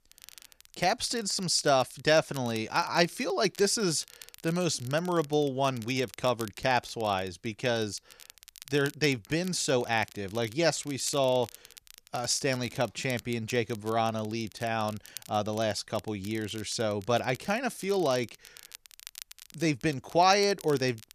Caps did some stuff, definitely. I, I feel like this is the most memorable one we have covered caps wise because they're, they've been so active like yes we saw a uh, Stanley Cup champion Jacob Verana leave town uh, the last couple years or so but I kind of feel like they've been quiet or they've